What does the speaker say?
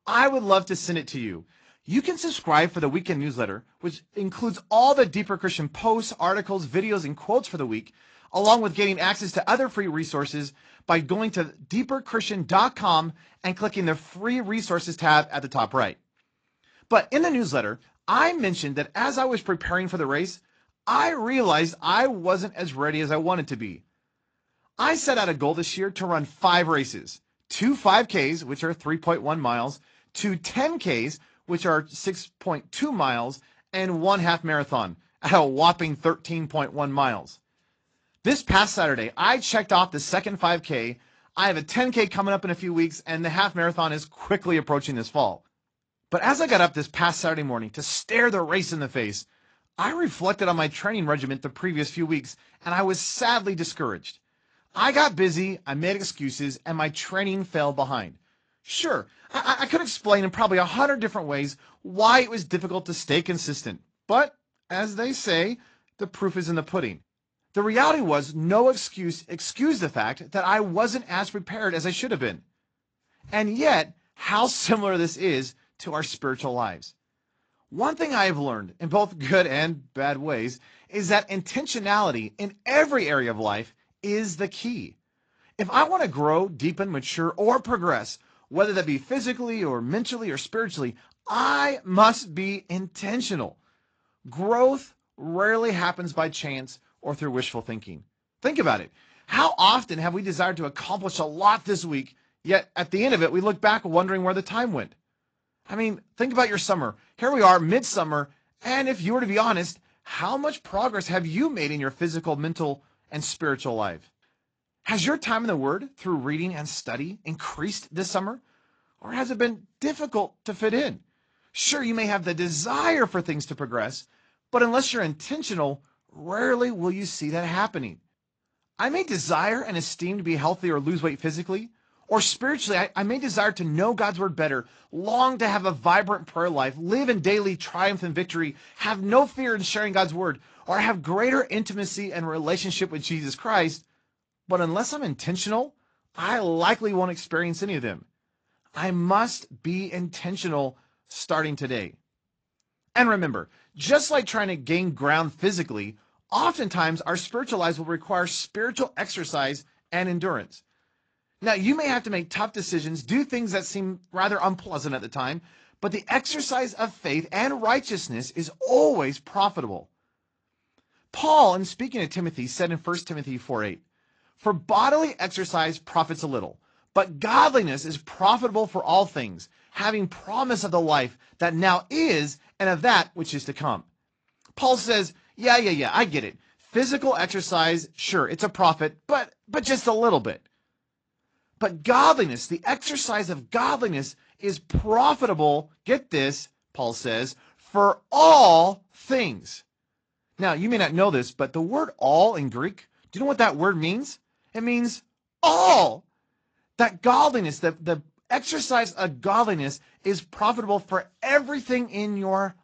I would love to send it to you. You can subscribe for the weekend newsletter, which includes all the Deeper Christian posts, articles, videos, and quotes for the week, along with getting access to other free resources by going to deeperchristian.com and clicking the free resources tab at the top right. But in the newsletter, I mentioned that as I was preparing for the race, I realized I wasn't as ready as I wanted to be. I set out a goal this year to run five races two 5Ks, which are 3.1 miles, two 10Ks. Which are 6.2 miles, and one half marathon at a whopping 13.1 miles. This past Saturday, I checked off the second 5K. I have a 10K coming up in a few weeks, and the half marathon is quickly approaching this fall. But as I got up this past Saturday morning to stare the race in the face, I reflected on my training regimen the previous few weeks, and I was sadly discouraged. I got busy, I made excuses, and my training fell behind. Sure, I-, I could explain in probably a hundred different ways why it was difficult to stay consistent, but as they say, the proof is in the pudding. The reality was, no excuse excused the fact that I wasn't as prepared as I should have been. And yet, how similar this is to our spiritual lives. One thing I have learned in both good and bad ways is that intentionality in every area of life is the key. If I want to grow, deepen, mature, or progress, whether that be physically or mentally or spiritually, I must be intentional. Growth rarely happens by chance or through wishful thinking. Think about it. How often have we desired to accomplish a lot this week, yet at the end of it, we look back wondering where the time went? I mean, think about your summer. Here we are, midsummer, and if you were to be honest, how much progress have you made in your physical, mental, and spiritual life? Has your time in the Word through reading and study increased this summer? Or has it been difficult to fit in? Sure, you may have the desire for things to progress, but unless you're intentional, rarely will you see that happening. I may desire and esteem to be healthy or lose weight physically, or spiritually, I, I may desire to know God's Word better, long to have a vibrant prayer life, live in daily triumph and victory, have no fear in sharing God's Word, or have greater intimacy and relationship with Jesus Christ. But unless I'm intentional, I likely won't experience any of them. I must be intentional starting today. And remember, just like trying to gain ground physically, oftentimes our spiritual lives will require spiritual exercise and endurance. Now, you may have to make tough decisions, do things that seem rather unpleasant at the time, but the exercise of faith and righteousness is always profitable. Paul, in speaking to Timothy, said in 1 Timothy 4 8, for bodily exercise profits a little, but godliness is profitable for all things, having promise of the life that now is and of that which is to come. Paul says, "Yeah, yeah, yeah, I get it. Physical exercise, sure, it's a profit, but but just a little bit. But godliness, the exercise of godliness is profitable, get this, Paul says, for all things." Now, you may not know this, but the word all in Greek, do you know what that word means? It means all that godliness that the exercise of godliness is profitable for everything in your